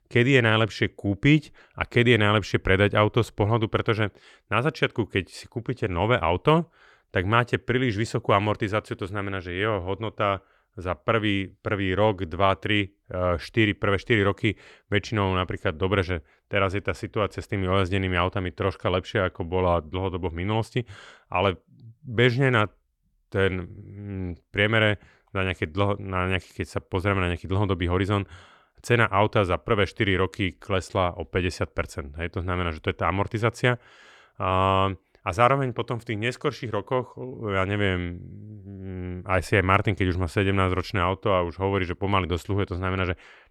kedy je najlepšie kúpiť a kedy je najlepšie predať auto z pohľadu, pretože na začiatku, keď si kúpite nové auto, tak máte príliš vysokú amortizáciu, to znamená, že jeho hodnota za prvý, prvý rok, dva, tri, štyri, prvé 4 roky. Väčšinou napríklad dobre, že teraz je tá situácia s tými ojazdenými autami troška lepšia, ako bola dlhodobo v minulosti, ale bežne na ten priemere, na nejaké dlho, na nejaký, keď sa pozrieme na nejaký dlhodobý horizont, cena auta za prvé 4 roky klesla o 50%. Hej? To znamená, že to je tá amortizácia. Uh, a zároveň potom v tých neskorších rokoch, ja neviem, aj si aj Martin, keď už má 17-ročné auto a už hovorí, že pomaly dosluhuje, to znamená, že